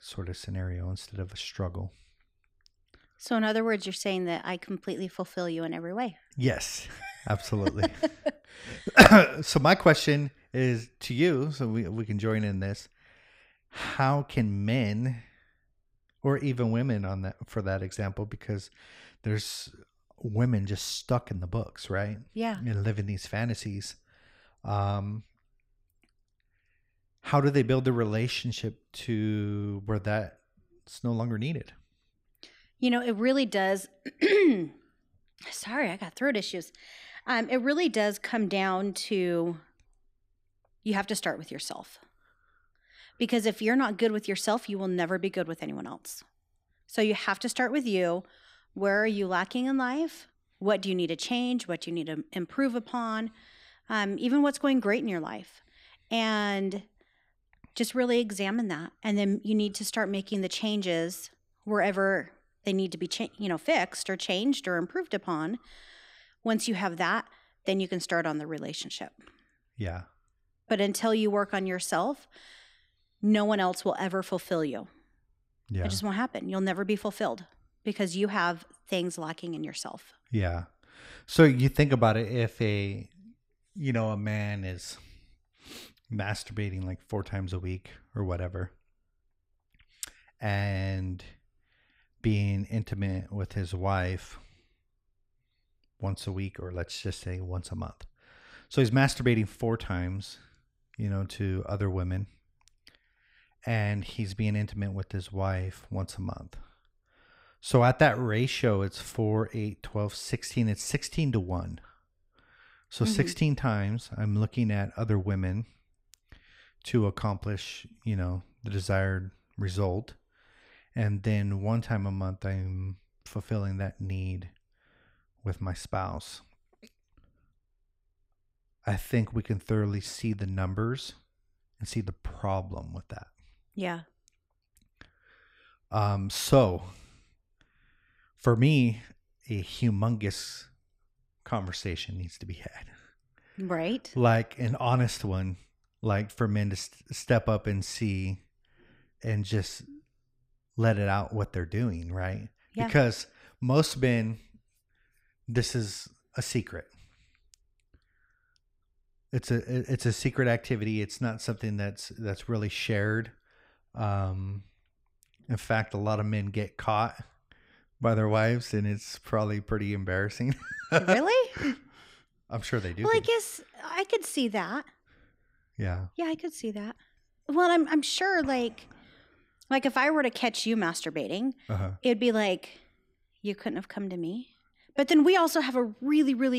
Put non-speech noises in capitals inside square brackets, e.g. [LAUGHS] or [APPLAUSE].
sort of scenario instead of a struggle. So in other words, you're saying that I completely fulfill you in every way. Yes. Absolutely. [LAUGHS] [COUGHS] so my question is to you, so we, we can join in this how can men or even women on that for that example, because there's women just stuck in the books, right? Yeah, and living these fantasies. Um, how do they build a relationship to where that's no longer needed? You know, it really does. [CLEARS THROAT] Sorry, I got throat issues. Um, it really does come down to you have to start with yourself. Because if you're not good with yourself, you will never be good with anyone else. So you have to start with you. Where are you lacking in life? What do you need to change? What do you need to improve upon? Um, even what's going great in your life. And just really examine that. And then you need to start making the changes wherever they need to be, cha- you know, fixed or changed or improved upon. Once you have that, then you can start on the relationship. Yeah. But until you work on yourself... No one else will ever fulfill you. Yeah. It just won't happen. You'll never be fulfilled because you have things lacking in yourself. Yeah. So you think about it if a you know, a man is masturbating like four times a week or whatever. And being intimate with his wife once a week, or let's just say once a month. So he's masturbating four times, you know, to other women and he's being intimate with his wife once a month. so at that ratio, it's 4, 8, 12, 16, it's 16 to 1. so mm-hmm. 16 times i'm looking at other women to accomplish, you know, the desired result. and then one time a month i'm fulfilling that need with my spouse. i think we can thoroughly see the numbers and see the problem with that. Yeah. Um so for me a humongous conversation needs to be had. Right? Like an honest one, like for men to st- step up and see and just let it out what they're doing, right? Yeah. Because most men this is a secret. It's a it's a secret activity. It's not something that's that's really shared. Um, in fact, a lot of men get caught by their wives, and it's probably pretty embarrassing, [LAUGHS] really? I'm sure they do well, think. I guess I could see that, yeah, yeah, I could see that well i'm I'm sure like, like if I were to catch you masturbating, uh-huh. it'd be like you couldn't have come to me, but then we also have a really,